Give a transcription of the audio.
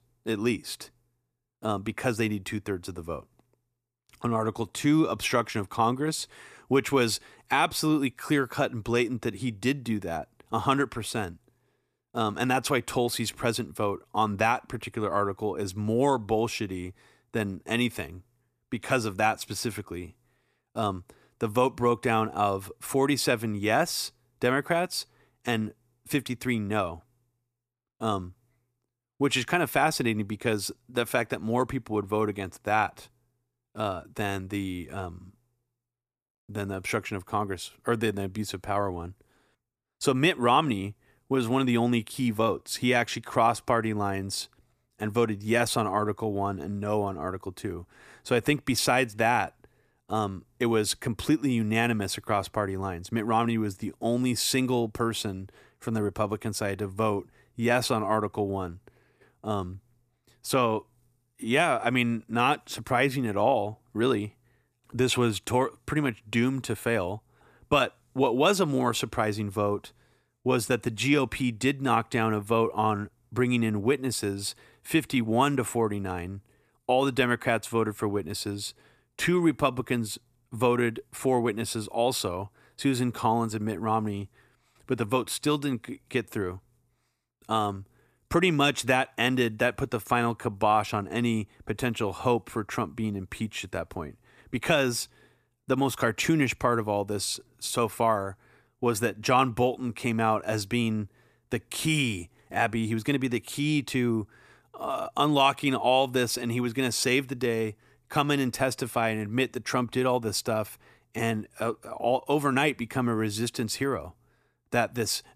at least, um, because they need two thirds of the vote. On Article 2, obstruction of Congress, which was absolutely clear cut and blatant that he did do that 100%. Um, and that's why Tulsi's present vote on that particular article is more bullshitty than anything because of that specifically. Um the vote broke down of forty seven yes Democrats and fifty three no um which is kind of fascinating because the fact that more people would vote against that uh than the um than the obstruction of Congress or the, the abuse of power one so Mitt Romney was one of the only key votes. he actually crossed party lines and voted yes on article one and no on article two. so I think besides that. Um, it was completely unanimous across party lines. mitt romney was the only single person from the republican side to vote yes on article 1. Um, so, yeah, i mean, not surprising at all, really. this was tor- pretty much doomed to fail. but what was a more surprising vote was that the gop did knock down a vote on bringing in witnesses, 51 to 49. all the democrats voted for witnesses. Two Republicans voted for witnesses also, Susan Collins and Mitt Romney, but the vote still didn't get through. Um, pretty much that ended, that put the final kibosh on any potential hope for Trump being impeached at that point. Because the most cartoonish part of all this so far was that John Bolton came out as being the key, Abby. He was going to be the key to uh, unlocking all this, and he was going to save the day. Come in and testify and admit that Trump did all this stuff, and uh, all overnight become a resistance hero that this